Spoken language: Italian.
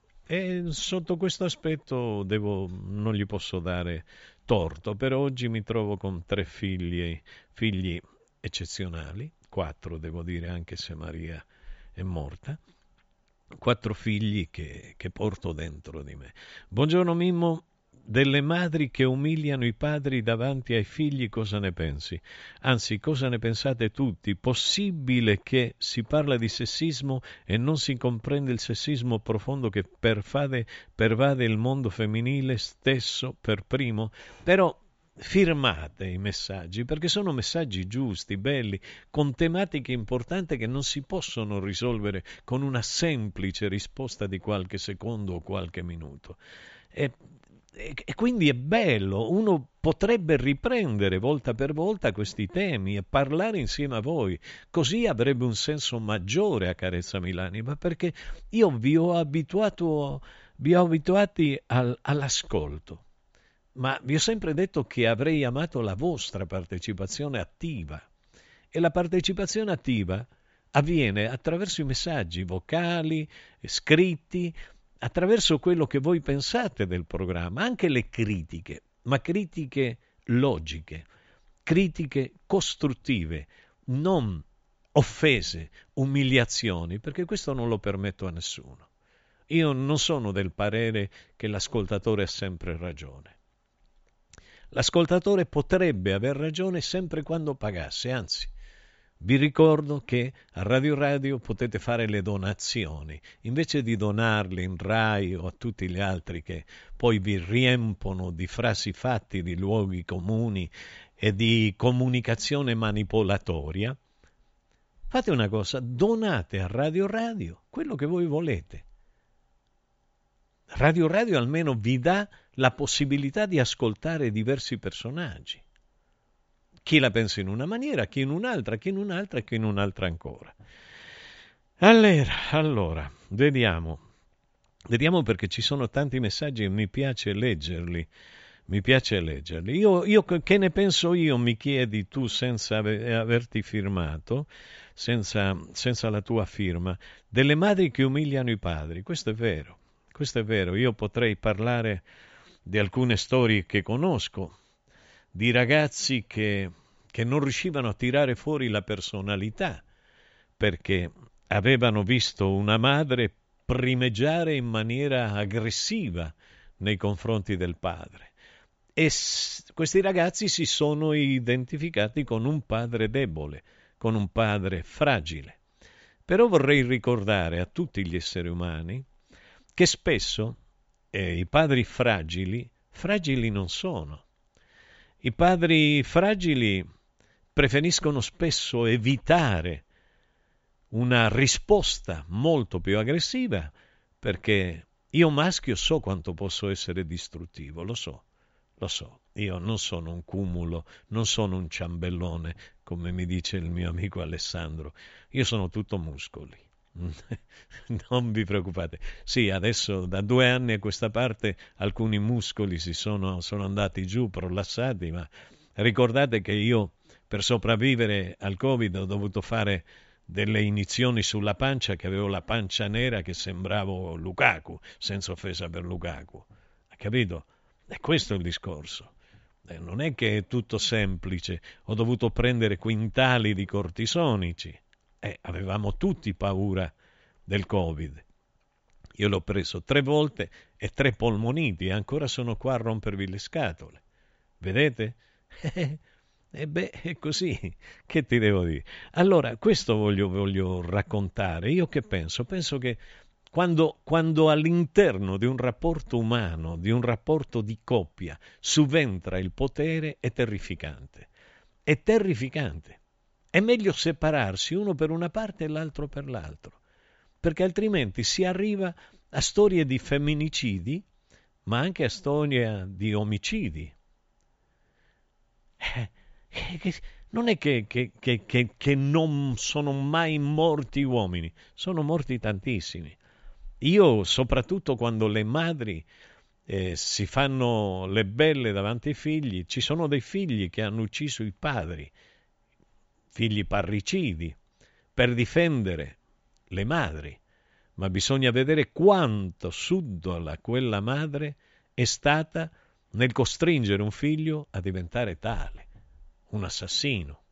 e sotto questo aspetto devo, non gli posso dare torto. Per oggi mi trovo con tre figli, figli eccezionali. Quattro, devo dire anche se Maria è morta. Quattro figli che, che porto dentro di me. Buongiorno Mimmo. Delle madri che umiliano i padri davanti ai figli, cosa ne pensi? Anzi, cosa ne pensate tutti? Possibile che si parla di sessismo e non si comprende il sessismo profondo che perfade, pervade il mondo femminile stesso, per primo. Però. Firmate i messaggi perché sono messaggi giusti, belli, con tematiche importanti che non si possono risolvere con una semplice risposta di qualche secondo o qualche minuto. E, e, e quindi è bello, uno potrebbe riprendere volta per volta questi temi e parlare insieme a voi, così avrebbe un senso maggiore a Carezza Milani, ma perché io vi ho, abituato, vi ho abituati al, all'ascolto. Ma vi ho sempre detto che avrei amato la vostra partecipazione attiva e la partecipazione attiva avviene attraverso i messaggi vocali, scritti, attraverso quello che voi pensate del programma, anche le critiche, ma critiche logiche, critiche costruttive, non offese, umiliazioni, perché questo non lo permetto a nessuno. Io non sono del parere che l'ascoltatore ha sempre ragione. L'ascoltatore potrebbe aver ragione sempre quando pagasse, anzi, vi ricordo che a Radio Radio potete fare le donazioni, invece di donarle in Rai o a tutti gli altri che poi vi riempono di frasi fatti, di luoghi comuni e di comunicazione manipolatoria, fate una cosa, donate a Radio Radio quello che voi volete. Radio Radio almeno vi dà... La possibilità di ascoltare diversi personaggi. Chi la pensa in una maniera, chi in un'altra, chi in un'altra e chi in un'altra ancora. Allora, allora, vediamo. Vediamo perché ci sono tanti messaggi e mi piace leggerli. Mi piace leggerli. Io, io che ne penso io, mi chiedi tu, senza averti firmato, senza, senza la tua firma, delle madri che umiliano i padri. Questo è vero, questo è vero. Io potrei parlare di alcune storie che conosco, di ragazzi che, che non riuscivano a tirare fuori la personalità perché avevano visto una madre primeggiare in maniera aggressiva nei confronti del padre e questi ragazzi si sono identificati con un padre debole, con un padre fragile. Però vorrei ricordare a tutti gli esseri umani che spesso e I padri fragili, fragili non sono. I padri fragili preferiscono spesso evitare una risposta molto più aggressiva perché io maschio so quanto posso essere distruttivo, lo so, lo so, io non sono un cumulo, non sono un ciambellone, come mi dice il mio amico Alessandro, io sono tutto muscoli. Non vi preoccupate, sì, adesso da due anni a questa parte alcuni muscoli si sono, sono andati giù, prolassati. Ma ricordate che io, per sopravvivere al Covid, ho dovuto fare delle iniezioni sulla pancia che avevo la pancia nera che sembrava Lukaku, senza offesa per Lukaku. Capito? E questo è il discorso: non è che è tutto semplice. Ho dovuto prendere quintali di cortisonici. Eh, avevamo tutti paura del covid io l'ho preso tre volte e tre polmoniti e ancora sono qua a rompervi le scatole vedete e beh è così che ti devo dire allora questo voglio, voglio raccontare io che penso penso che quando, quando all'interno di un rapporto umano di un rapporto di coppia subentra il potere è terrificante è terrificante è meglio separarsi uno per una parte e l'altro per l'altro, perché altrimenti si arriva a storie di femminicidi, ma anche a storie di omicidi. Eh, eh, non è che, che, che, che, che non sono mai morti gli uomini, sono morti tantissimi. Io soprattutto quando le madri eh, si fanno le belle davanti ai figli, ci sono dei figli che hanno ucciso i padri. Figli parricidi, per difendere le madri, ma bisogna vedere quanto suddola quella madre è stata nel costringere un figlio a diventare tale, un assassino.